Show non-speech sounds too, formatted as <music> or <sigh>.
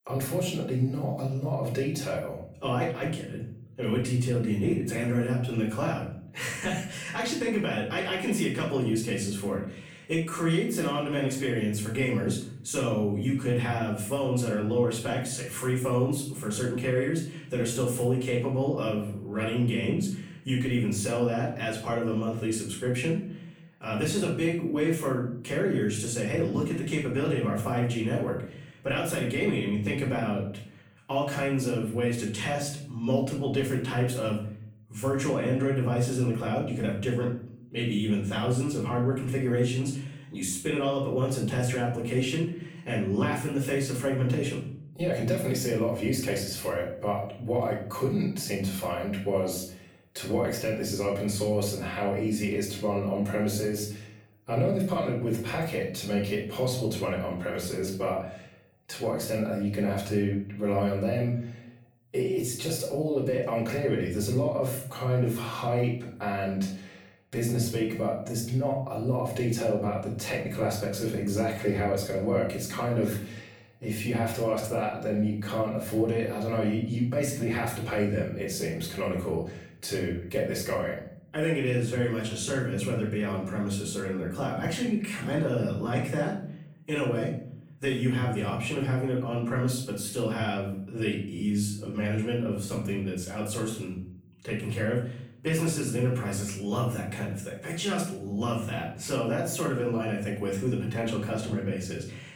unfortunately not a lot of detail Oh, I, I get it. I mean, what detail do you need? It's Android apps in the cloud. <laughs> Actually, think about it. I, I can see a couple of use cases for it. It creates an on-demand experience for gamers, so you could have phones that are lower specs, say free phones for certain carriers that are still fully capable of running games. You could even sell that as part of a monthly subscription. Uh, this is a big way for carriers to say, hey, look at the capability of our 5G network. But outside of gaming, I mean, think about all kinds of ways to test multiple different types of virtual android devices in the cloud you could have different maybe even thousands of hardware configurations and you spin it all up at once and test your application and laugh in the face of fragmentation yeah i can definitely see a lot of use cases for it but what i couldn't seem to find was to what extent this is open source and how easy it is to run on premises i know they've partnered with packet to make it possible to run it on premises but to what extent are you going to have to rely on them? It's just all a bit unclear, really. There's a lot of kind of hype and business speak, but there's not a lot of detail about the technical aspects of exactly how it's going to work. It's kind of, if you have to ask that, then you can't afford it. I don't know. You, you basically have to pay them. It seems canonical to get this going. I think it is very much a service, whether it be on premises or in their cloud. Actually, kind of like that in a way. That you have the option of having it on premise, but still have the ease of management of something that's outsourced and taken care of. Businesses and enterprises love that kind of thing. They just love that. So, that's sort of in line, I think, with who the potential customer base is.